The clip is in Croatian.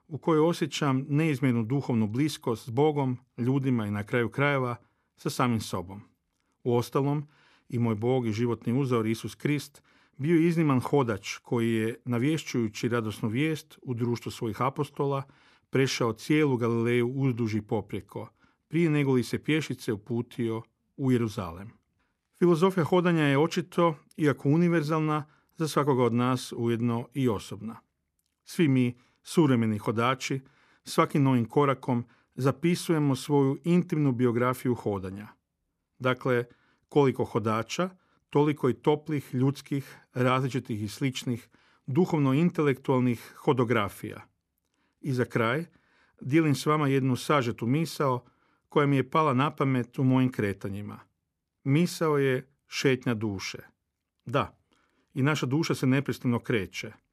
u kojoj osjećam neizmjenu duhovnu bliskost s Bogom, ljudima i na kraju krajeva, sa samim sobom. U ostalom, i moj Bog i životni uzor Isus Krist, bio je izniman hodač koji je, navješćujući radosnu vijest u društvu svojih apostola, prešao cijelu Galileju uzduži poprijeko, prije nego li se pješice uputio u Jeruzalem. Filozofija hodanja je očito, iako univerzalna, za svakoga od nas ujedno i osobna. Svi mi, suremeni hodači, svakim novim korakom zapisujemo svoju intimnu biografiju hodanja. Dakle, koliko hodača, toliko i toplih, ljudskih, različitih i sličnih, duhovno-intelektualnih hodografija. I za kraj, dilim s vama jednu sažetu misao koja mi je pala na pamet u mojim kretanjima. Misao je šetnja duše. Da, i naša duša se nepristano kreće.